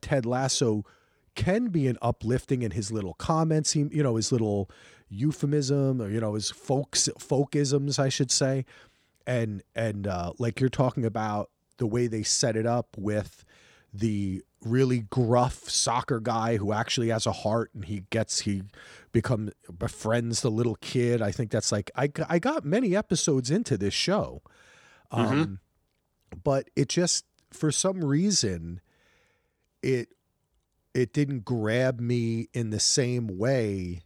Ted Lasso. Can be an uplifting in his little comments, he, you know, his little euphemism or, you know, his folks, folkisms, I should say. And, and, uh, like you're talking about the way they set it up with the really gruff soccer guy who actually has a heart and he gets, he becomes, befriends the little kid. I think that's like, I, I got many episodes into this show. Mm-hmm. Um, but it just, for some reason, it, it didn't grab me in the same way